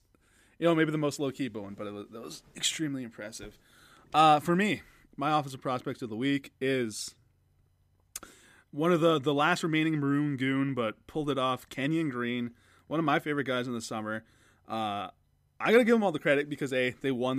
you know maybe the most low key one, but it was, it was extremely impressive. Uh, for me, my office of prospects of the week is one of the, the last remaining maroon goon, but pulled it off. Canyon Green, one of my favorite guys in the summer. Uh, I got to give him all the credit because a they won